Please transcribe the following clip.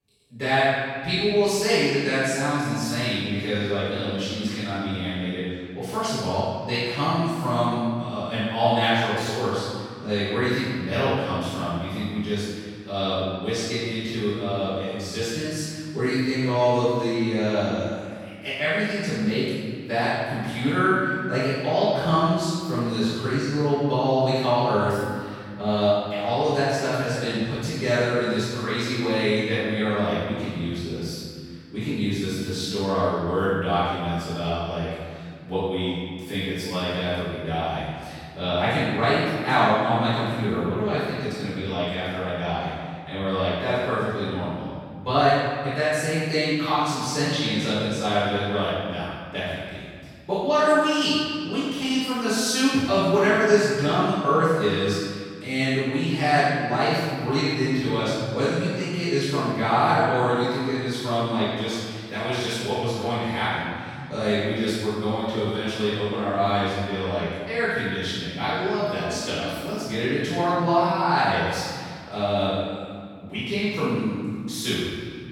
that, People will say that that sounds insane because, like, oh, machines cannot be animated. Well, first of all, they come from uh, an all-natural source. Like, where do you think metal comes from? Do you think we just uh, whisk it into uh, existence? Where do you think all of the uh, everything to make that computer, like, it all comes from this crazy little ball we call Earth? Uh, all of that stuff has been put together in this crazy way that we are like we can use this we can use this to store our word documents about like what we think it's like after we die uh, i can write out on my computer what do i think it's going to be like after i die and we're like that's perfectly normal but if that same thing caught some sentience up inside of it we're like no that can't be but what are we we came from the soup of whatever this dumb earth is and we had life breathed into us whether you think it is from god or you think it is from like just that was just what was going to happen like we just were going to eventually open our eyes and be like air conditioning i love that stuff let's get it into our lives uh, we came from soup